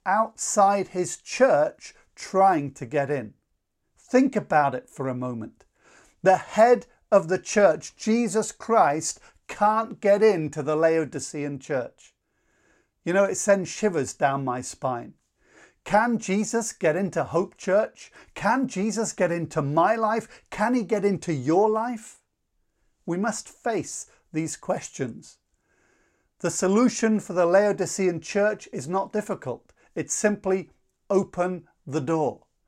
outside his church trying to get in. Think about it for a moment. The head of the church, Jesus Christ, can't get into the Laodicean church. You know, it sends shivers down my spine. Can Jesus get into Hope Church? Can Jesus get into my life? Can he get into your life? We must face these questions. The solution for the Laodicean Church is not difficult. It's simply open the door.